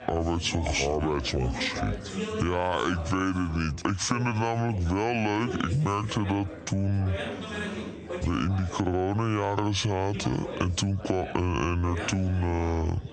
Arbeidsongeschikt. Arbeidsongeschikt. Ja, ik weet het niet. Ik vind het namelijk wel leuk. Ik merkte dat toen we in die corona jaren zaten. En, toen kwam, en er toen...